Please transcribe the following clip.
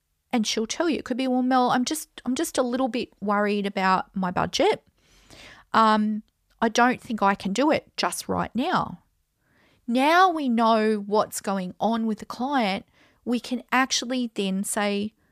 and she'll tell you. It could be, well, Mel, I'm just, I'm just a little bit worried about my budget. Um, I don't think I can do it just right now. Now we know what's going on with the client, we can actually then say,